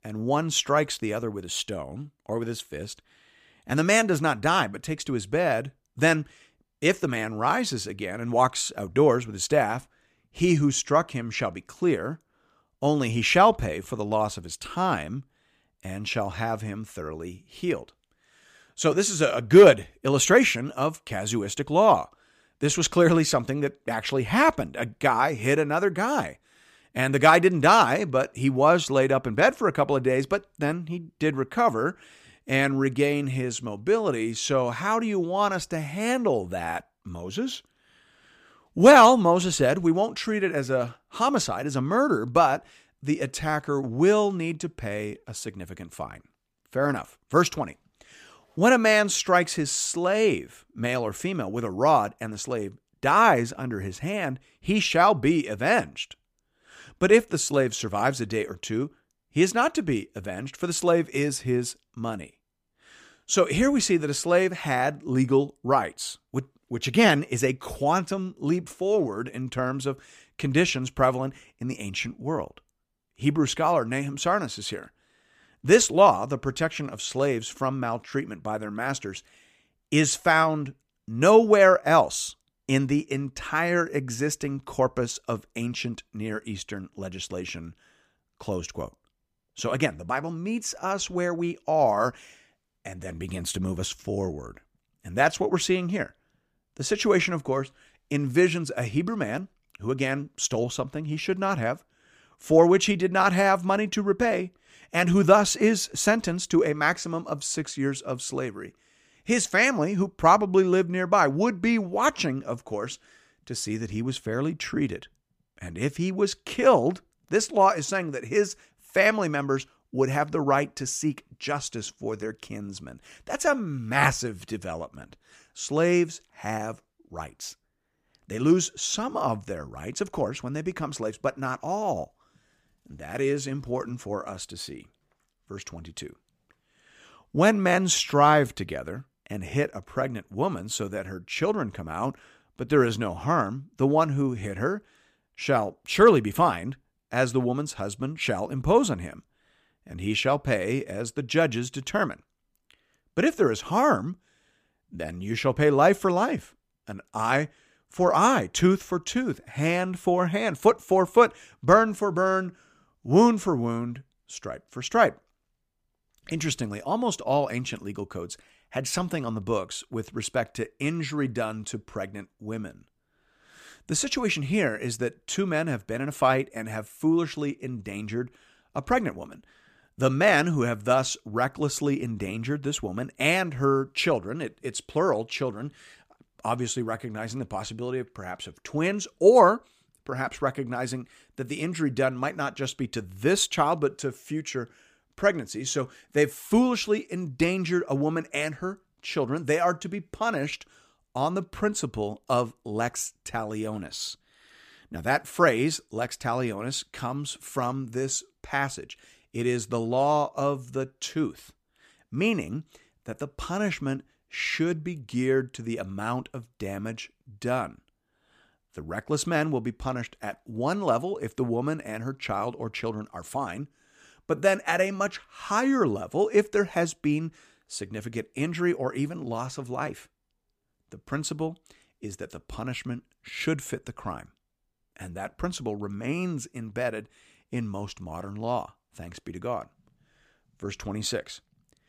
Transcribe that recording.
and one strikes the other with a stone or with his fist, and the man does not die but takes to his bed, then if the man rises again and walks outdoors with his staff, he who struck him shall be clear, only he shall pay for the loss of his time and shall have him thoroughly healed. So this is a good illustration of casuistic law. This was clearly something that actually happened. A guy hit another guy, and the guy didn't die, but he was laid up in bed for a couple of days, but then he did recover and regain his mobility. So, how do you want us to handle that, Moses? Well, Moses said, we won't treat it as a homicide, as a murder, but the attacker will need to pay a significant fine. Fair enough. Verse 20. When a man strikes his slave, male or female, with a rod, and the slave dies under his hand, he shall be avenged. But if the slave survives a day or two, he is not to be avenged, for the slave is his money. So here we see that a slave had legal rights, which again is a quantum leap forward in terms of conditions prevalent in the ancient world. Hebrew scholar Nahum Sarnas is here. This law, the protection of slaves from maltreatment by their masters, is found nowhere else in the entire existing corpus of ancient Near Eastern legislation. Closed quote. So, again, the Bible meets us where we are and then begins to move us forward. And that's what we're seeing here. The situation, of course, envisions a Hebrew man who, again, stole something he should not have. For which he did not have money to repay, and who thus is sentenced to a maximum of six years of slavery. His family, who probably lived nearby, would be watching, of course, to see that he was fairly treated. And if he was killed, this law is saying that his family members would have the right to seek justice for their kinsmen. That's a massive development. Slaves have rights. They lose some of their rights, of course, when they become slaves, but not all. That is important for us to see. Verse 22 When men strive together and hit a pregnant woman so that her children come out, but there is no harm, the one who hit her shall surely be fined, as the woman's husband shall impose on him, and he shall pay as the judges determine. But if there is harm, then you shall pay life for life, and eye for eye, tooth for tooth, hand for hand, foot for foot, burn for burn wound for wound stripe for stripe interestingly almost all ancient legal codes had something on the books with respect to injury done to pregnant women. the situation here is that two men have been in a fight and have foolishly endangered a pregnant woman the men who have thus recklessly endangered this woman and her children it, it's plural children obviously recognizing the possibility of perhaps of twins or. Perhaps recognizing that the injury done might not just be to this child, but to future pregnancies. So they've foolishly endangered a woman and her children. They are to be punished on the principle of lex talionis. Now, that phrase, lex talionis, comes from this passage it is the law of the tooth, meaning that the punishment should be geared to the amount of damage done the reckless man will be punished at one level if the woman and her child or children are fine but then at a much higher level if there has been significant injury or even loss of life the principle is that the punishment should fit the crime and that principle remains embedded in most modern law thanks be to god verse 26